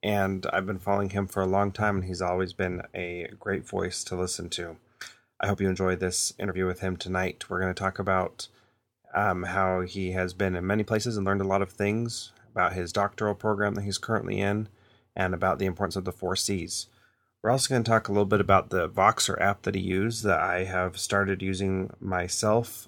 And I've been following him for a long time, and he's always been a great voice to listen to. I hope you enjoy this interview with him tonight. We're going to talk about. Um, how he has been in many places and learned a lot of things about his doctoral program that he's currently in and about the importance of the four C's. We're also going to talk a little bit about the Voxer app that he used that I have started using myself